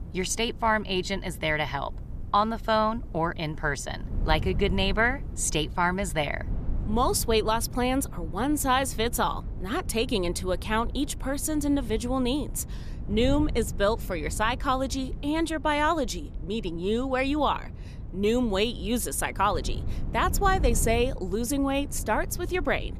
your State Farm agent is there to help, on the phone or in person. Like a good neighbor, State Farm is there. Most weight loss plans are one size fits all, not taking into account each person's individual needs. Noom is built for your psychology and your biology, meeting you where you are. Noom Weight uses psychology. That's why they say losing weight starts with your brain,